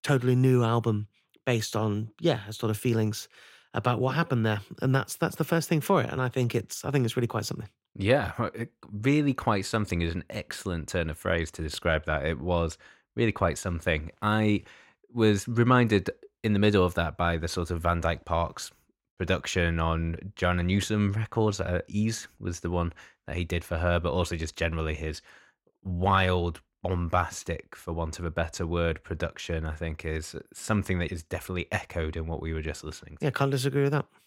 totally new album based on, yeah, her sort of feelings about what happened there, and that's that's the first thing for it, and I think it's I think it's really quite something yeah, really quite something is an excellent turn of phrase to describe that. It was really quite something. I was reminded in the middle of that by the sort of Van Dyke Parks. Production on Jana Newsom records. Uh, Ease was the one that he did for her, but also just generally his wild, bombastic, for want of a better word, production. I think is something that is definitely echoed in what we were just listening. to. Yeah, can't disagree with that.